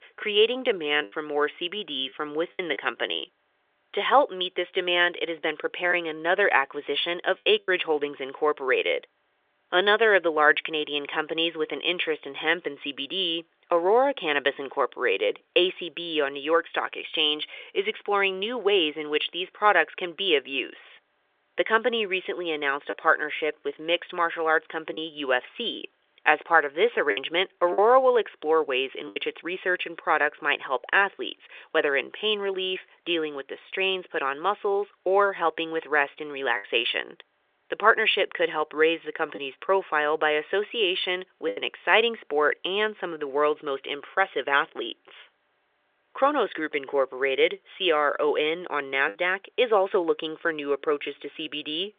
creating demand for more CBD from within the company. To help meet this demand, it has been preparing another acquisition of Acreage Holdings Incorporated. Another of the large Canadian companies with an interest in hemp and CBD, Aurora Cannabis Incorporated (ACB) on New York Stock Exchange, is exploring new ways in which these products can be of use. The company recently announced a partnership with mixed martial arts company UFC as part of this arrangement aurora will explore ways in which its research and products might help athletes whether in pain relief dealing with the strains put on muscles or helping with rest and relaxation the partnership could help raise the company's profile by association with an exciting sport and some of the world's most impressive athletes kronos group incorporated C-R-O-N on nasdaq is also looking for new approaches to cbd